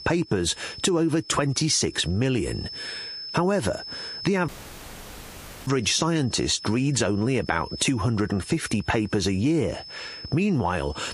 papers to over 26 million. However, the average scientist reads only about 250 papers a year. Meanwhile,